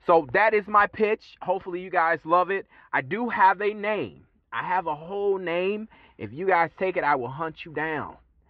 So that is my pitch. Hopefully you guys love it. I do have a name. I have a whole name. If you guys take it, I will hunt you down.